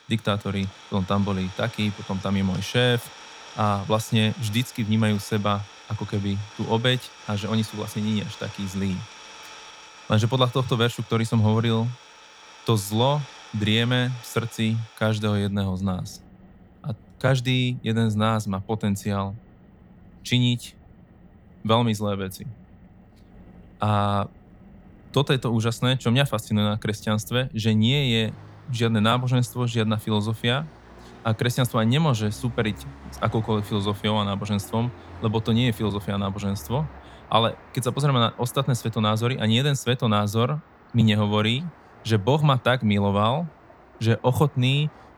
diktátori, potom tam boli takí, potom tam je môj šéf a vlastne vždycky vnímajú seba ako keby tú obeď a že oni sú vlastne nie až takí zlí. Lenže podľa tohto veršu, ktorý som hovoril, to zlo drieme v srdci každého jedného z nás. A každý jeden z nás má potenciál činiť veľmi zlé veci. A toto je to úžasné, čo mňa fascinuje na kresťanstve, že nie je žiadne náboženstvo, žiadna filozofia a kresťanstvo aj nemôže superiť s akoukoľvek filozofiou a náboženstvom, lebo to nie je filozofia a náboženstvo. Ale keď sa pozrieme na ostatné svetonázory, ani jeden svetonázor mi nehovorí, že Boh ma tak miloval, že ochotný